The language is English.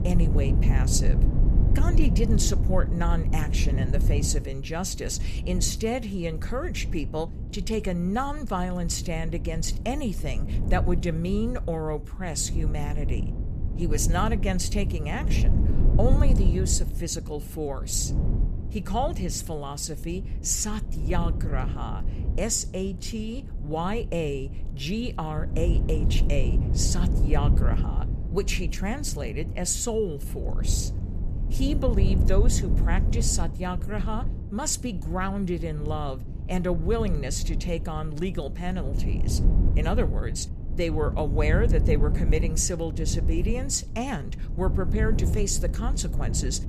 any way passive. Gandhi didn't support non-action in the face of injustice. Instead, he encouraged people to take a non-violent stand against anything that would demean or oppress humanity. He was not against taking action, only the use of physical force. He called his philosophy Satyagraha, S-A-T-Y-A-G-R-A-H-A, Satyagraha, which he translated as soul force. He believed those who practiced satyagraha must be grounded in love and a willingness to take on legal penalties. In other words, they were aware that they were committing civil disobedience and were prepared to face the consequences